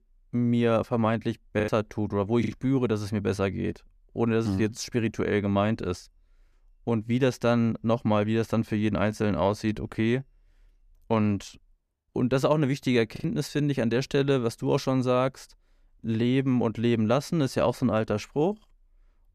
mir vermeintlich besser tut oder wo ich spüre, dass es mir besser geht, ohne dass mhm. es jetzt spirituell gemeint ist. Und wie das dann nochmal, wie das dann für jeden Einzelnen aussieht, okay? Und, und das ist auch eine wichtige Erkenntnis, finde ich, an der Stelle, was du auch schon sagst, Leben und Leben lassen ist ja auch so ein alter Spruch.